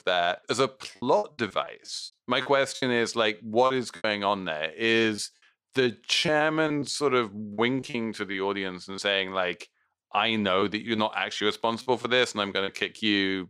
that as a plot device, my question is like, what is going on there? Is the chairman sort of winking to the audience and saying, like, I know that you're not actually responsible for this and I'm going to kick you